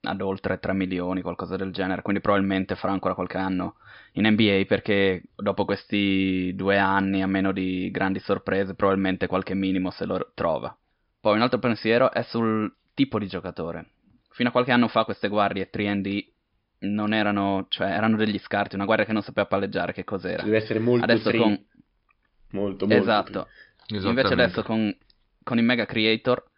ad oltre 3 milioni, qualcosa del genere. Quindi probabilmente farà ancora qualche anno in NBA perché dopo questi due anni, a meno di grandi sorprese, probabilmente qualche minimo se lo trova. Poi un altro pensiero è sul tipo di giocatore. Fino a qualche anno fa queste guardie 3D non erano, cioè, erano degli scarti, una guardia che non sapeva palleggiare che cos'era. Ci deve essere molto difficile. Con... Molto, molto Esatto. Invece, adesso con, con i Mega Creator,